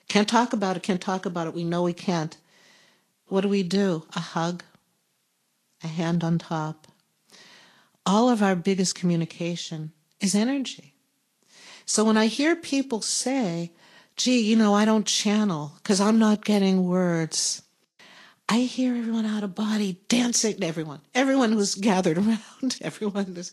Can't talk about it, can't talk about it. We know we can't. What do we do? A hug, a hand on top. All of our biggest communication is energy. So when I hear people say, gee, you know, I don't channel because I'm not getting words. I hear everyone out of body dancing to everyone, everyone who's gathered around everyone. There's,